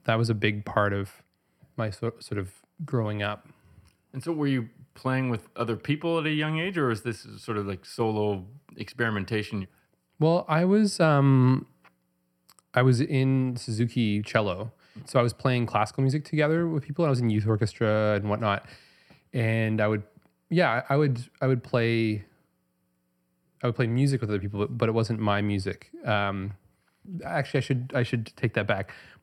that was a big part of my so- sort of growing up and so were you playing with other people at a young age or is this sort of like solo experimentation well i was um, i was in suzuki cello so I was playing classical music together with people. I was in youth orchestra and whatnot, and I would, yeah, I would, I would play. I would play music with other people, but it wasn't my music. Um, actually, I should, I should take that back.